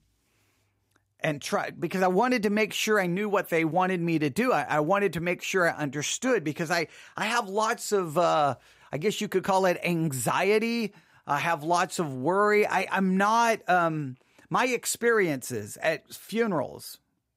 and tried because I wanted to make sure I knew what they wanted me to do. I, I wanted to make sure I understood because I I have lots of uh, I guess you could call it anxiety. I have lots of worry. I, I'm not, um, my experiences at funerals